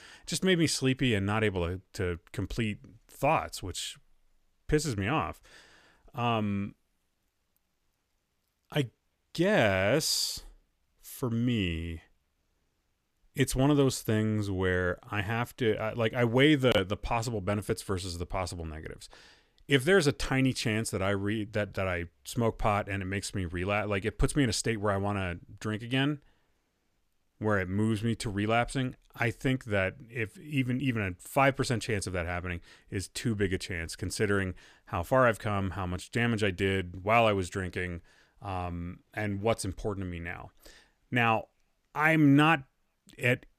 just made me sleepy and not able to, to complete thoughts, which pisses me off. Um, guess for me it's one of those things where i have to I, like i weigh the the possible benefits versus the possible negatives if there's a tiny chance that i read that that i smoke pot and it makes me relapse like it puts me in a state where i want to drink again where it moves me to relapsing i think that if even even a 5% chance of that happening is too big a chance considering how far i've come how much damage i did while i was drinking um, and what's important to me now? Now, I'm not at